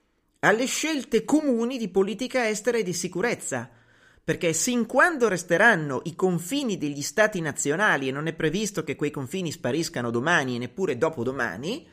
alle scelte comuni di politica estera e di sicurezza perché sin quando resteranno i confini degli stati nazionali e non è previsto che quei confini spariscano domani e neppure dopodomani